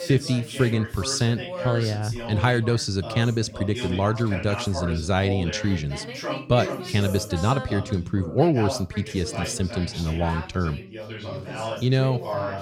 fifty friggin' percent. Hell yeah. And higher doses of cannabis predicted larger reductions in anxiety intrusions. But cannabis did not appear to improve or worsen PTSD symptoms in the long term. You know,